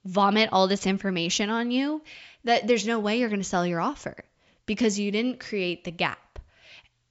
vomit all this information on you that there's no way you're going to sell your offer because you didn't create the gap